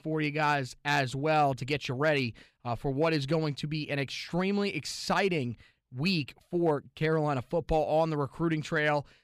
for you guys as well to get you ready uh, for what is going to be an extremely exciting. Week for Carolina football on the recruiting trail.